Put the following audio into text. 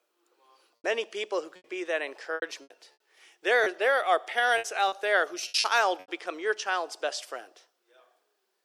Many people who could be that encouragement. There, there are parents out there whose child will become your child's best friend.